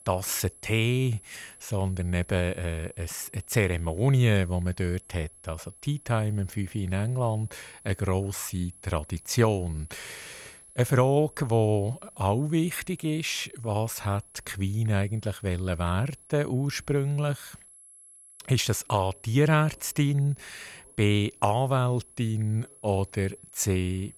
Tasse Tee, sondern eben äh, äh, eine Zeremonie, wo man dort hat. Also Teetime im in England eine große Tradition. Eine Frage, die auch wichtig ist: Was hat Queen eigentlich welle ursprünglich? Ist das a Tierärztin, b Anwältin oder c